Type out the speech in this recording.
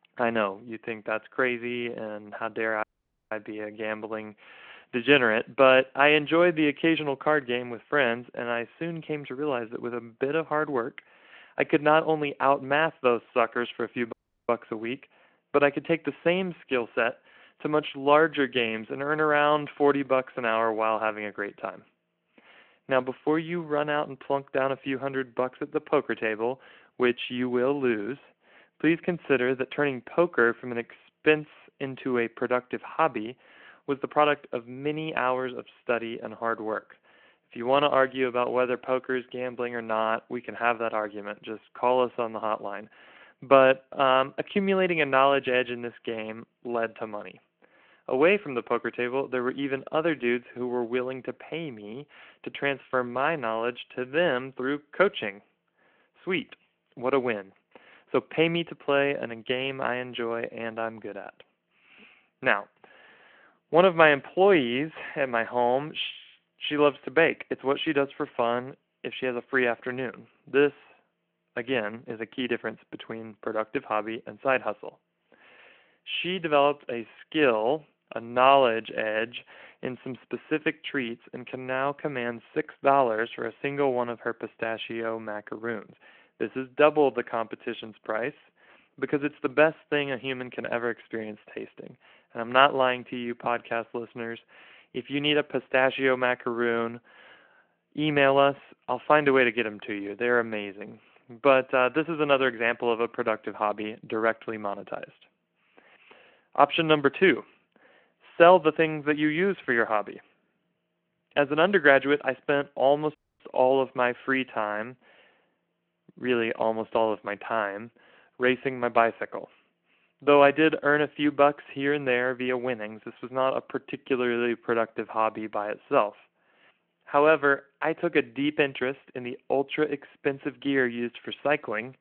I know you think that's crazy, and how dare I be a gambling degenerate, but I enjoyed the occasional card game with friends, and I soon came to realize that with a bit of hard work, I could not only outmath those suckers for a few bucks a week, but I could take the same skill set to much larger games and earn around 40 bucks an hour while having a great time. Now, before you run out and plunk down a few hundred bucks at the poker table, which you will lose, please consider that turning poker from an expense into a productive hobby was the product of many hours of study and hard work. If you want to argue about whether poker is gambling or not, we can have that argument. Just call us on the hotline. But um, accumulating a knowledge edge in this game led to money. Away from the poker table, there were even other dudes who were willing to pay me to transfer my knowledge to them through coaching. Sweet. What a win. So pay me to play in a game I enjoy and I'm good at. Now, one of my employees at my home. Sh- she loves to bake. It's what she does for fun if she has a free afternoon. This, again, is a key difference between productive hobby and side hustle. She developed a skill, a knowledge edge, in some specific treats and can now command $6 for a single one of her pistachio macaroons. This is double the competition's price because it's the best thing a human can ever experience tasting. And I'm not lying to you, podcast listeners. If you need a pistachio macaroon, email us. I'll find a way to get them to you. They're amazing. But uh, this is another example of a productive hobby directly monetized. Option number two sell the things that you use for your hobby. As an undergraduate, I spent almost all of my free time. Really, almost all of my time, racing my bicycle. Though I did earn a few bucks here and there via winnings, this was not a particularly productive hobby by itself. However, I took a deep interest in the ultra expensive gear used for cycling,